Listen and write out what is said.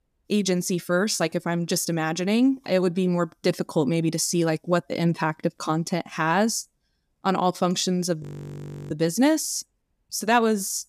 agency first, like if I'm just imagining, it would be more difficult maybe to see like what the impact of content has on all functions of the business. So that was